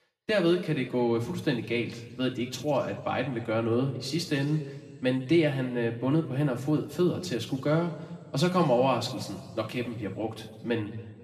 Derved kan det gå fuldstændig galt, Jeg ved at de ikke tror, at Biden vil gøre noget i sidste ende, men det er han bundet på hænder og fødder til at skulle gøre. Og så kommer overraskelsen, når kæppen bliver brugt, men...